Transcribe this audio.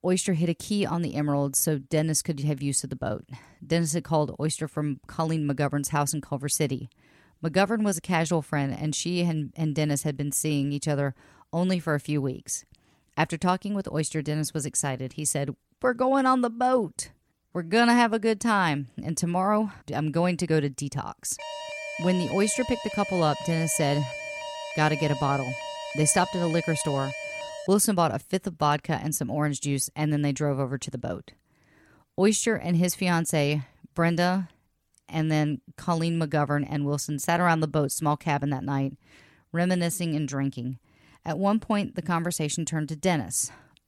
Oyster hit a key on the emerald so Dennis could have use of the boat. Dennis had called Oyster from Colleen McGovern's house in Culver City. McGovern was a casual friend, and she and, and Dennis had been seeing each other only for a few weeks. After talking with Oyster, Dennis was excited. He said, We're going on the boat. We're going to have a good time. And tomorrow, I'm going to go to detox. When the Oyster picked the couple up, Dennis said, Gotta get a bottle. They stopped at a liquor store. Wilson bought a fifth of vodka and some orange juice and then they drove over to the boat. Oyster and his fiance Brenda and then Colleen McGovern and Wilson sat around the boat's small cabin that night, reminiscing and drinking. At one point the conversation turned to Dennis.